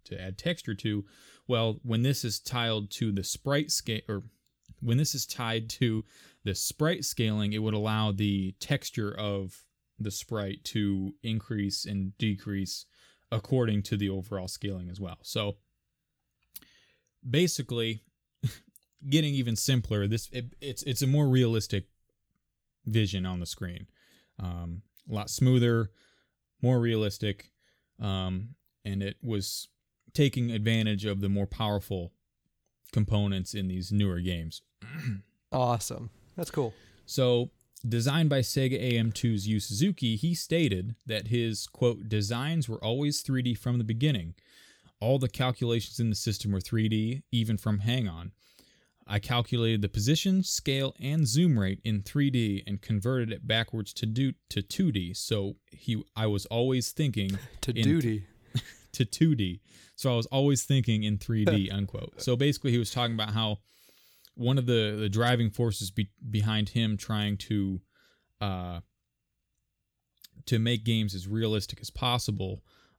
to add texture to. Well when this is tiled to the sprite scale or when this is tied to the sprite scaling it would allow the texture of the sprite to increase and decrease according to the overall scaling as well so basically getting even simpler this it, it's it's a more realistic vision on the screen um, a lot smoother more realistic um, and it was taking advantage of the more powerful components in these newer games awesome that's cool so Designed by Sega AM2's Yu Suzuki, he stated that his quote designs were always 3D from the beginning. All the calculations in the system were three D, even from hang on. I calculated the position, scale, and zoom rate in 3D and converted it backwards to do to two D. So he I was always thinking To 2D, <duty. in> th- To 2D. So I was always thinking in 3D, unquote. so basically he was talking about how. One of the, the driving forces be, behind him trying to uh, to make games as realistic as possible